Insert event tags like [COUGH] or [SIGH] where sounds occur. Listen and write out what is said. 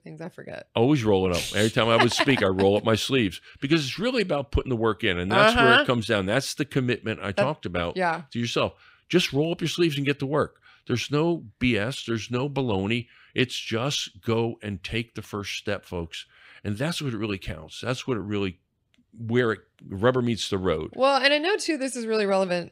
things? I forget. Always roll it up. Every time I would speak, [LAUGHS] I roll up my sleeves because it's really about putting the work in, and that's uh-huh. where it comes down. That's the commitment I that, talked about yeah. to yourself. Just roll up your sleeves and get to work. There's no BS. There's no baloney. It's just go and take the first step, folks. And that's what it really counts. That's what it really where it rubber meets the road. Well, and I know too this is really relevant